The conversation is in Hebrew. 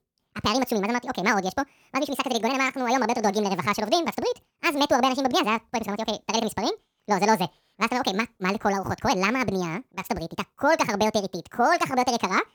הפערים עצומים. אז אמרתי, אוקיי, מה עוד יש פה? ואז מישהו ניסה כזה להתגונן, אמר, אנחנו היום הרבה יותר דואגים לרווחה של עובדים הברית, אז מתו הרבה אנשים בבנייה, זה היה פרויקט מסוכן. אמרתי, אוקיי, תראה לי את המספרים. לא, זה לא זה. ואז אתה אומר, אוקיי, מה, מה לכל הרוחות קורה? למה הבנייה הברית הייתה כל כך הרבה יותר איטית, כל כך הרבה יותר יקרה,